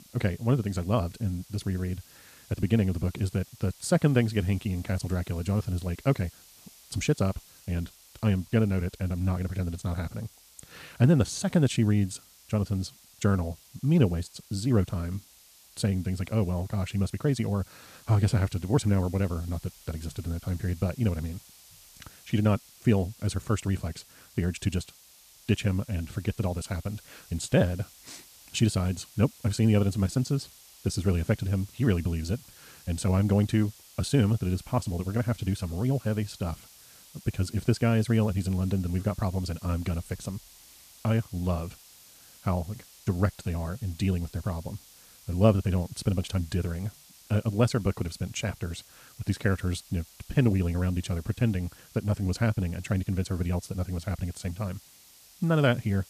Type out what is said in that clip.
okay, one of the things I loved in this reread at the beginning of the book is that the second things get hanky in Castle Dracula, Jonathan is like, okay, some shit's up and I am going to note it and I'm not going to pretend that it's not happening. And then the second that she reads Jonathan's. Journal, Mina wastes zero time saying things like, oh, well, gosh, he must be crazy, or oh, I guess I have to divorce him now, or whatever. Not that that existed in that time period, but you know what I mean. She did not feel, as her first reflex, the urge to just ditch him and forget that all this happened. Instead, she decides, nope, I've seen the evidence of my senses. This has really affected him. He really believes it. And so I'm going to assume that it is possible that we're going to have to do some real heavy stuff. Because if this guy is real and he's in London, then we've got problems and I'm going to fix them. I love how like, direct they are in dealing with their problem. I love that they don't spend a bunch of time dithering. A, a lesser book would have spent chapters with these characters, you know pinwheeling around each other pretending that nothing was happening and trying to convince everybody else that nothing was happening at the same time none of that here